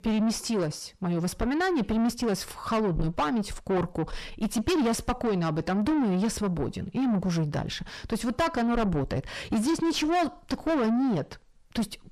переместилось, мое воспоминание переместилось в холодную память, в корку. И теперь я спокойно об этом думаю, я свободен, и я могу жить дальше. То есть вот так оно работает. И здесь ничего такого нет. То есть